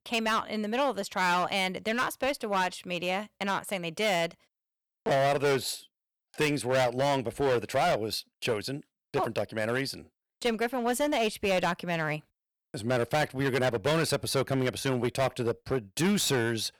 came out in the middle of this trial, and they're not supposed to watch media, and I'm not saying they did. Well, a lot of those things were out long before the trial was chosen, different oh. documentaries. And- Jim Griffin was in the HBO documentary. As a matter of fact, we are going to have a bonus episode coming up soon. We talked to the producers